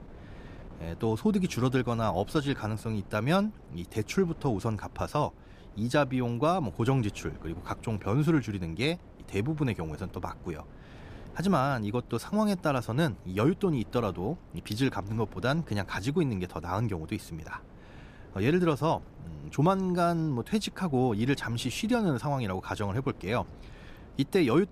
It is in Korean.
또 소득이 줄어들거나 없어질 가능성이 있다면 이 대출부터 우선 갚아서 이자비용과 고정지출 그리고 각종 변수를 줄이는 게 대부분의 경우에선 또 맞고요. 하지만 이것도 상황에 따라서는 여윳돈이 있더라도 빚을 갚는 것보단 그냥 가지고 있는 게더 나은 경우도 있습니다 예를 들어서 조만간 퇴직하고 일을 잠시 쉬려는 상황이라고 가정을 해볼게요 이때